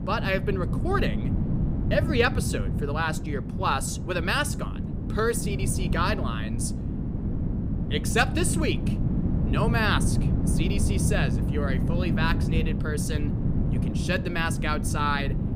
but I have been recording every episode for the last year plus with a mask on per CDC guidelines. Except this week, no mask. The CDC says if you are a fully vaccinated person, you can shed the mask outside.